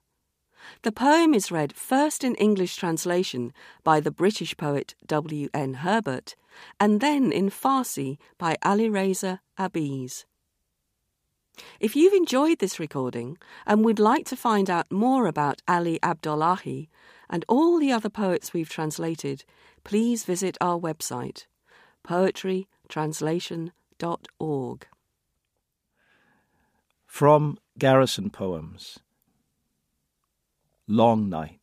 The poem is read first in English translation by the British poet WN Herbert, and then in Farsi by Ali Reza Abiz. If you've enjoyed this recording and would like to find out more about Ali Abdullahi, and all the other poets we've translated, please visit our website, poetrytranslation.org. From Garrison Poems Long